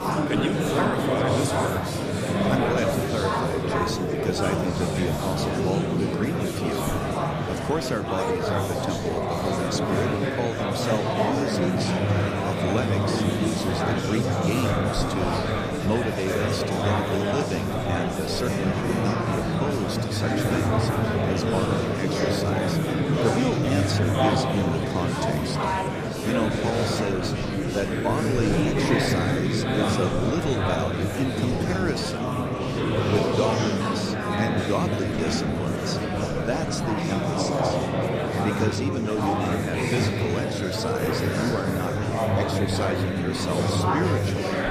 can you clarify this verse I'm glad to clarify it, Jason, because I think that the Apostle Paul would agree with you. Of course, our bodies are the temple of the Holy Spirit, and Paul himself uses athletics, he uses the Greek games to motivate us to godly living, and certainly he would not be opposed to such things as bodily exercise. The real answer is in the context. You know, Paul says, that bodily exercise is of little value in comparison with godliness and godly disciplines. That's the emphasis. Because even though you may have physical exercise, if you are not exercising yourself spiritually,